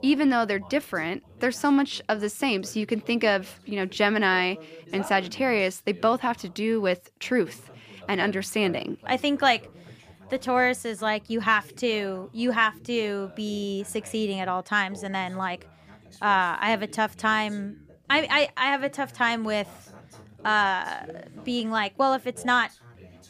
even though they're different, they're so much of the same. So you can think of, you know, Gemini and Sagittarius, they both have to do with truth and understanding. I think like the Taurus is like you have to you have to be succeeding at all times. And then like uh, I have a tough time I, I I have a tough time with, uh, being like, well, if it's not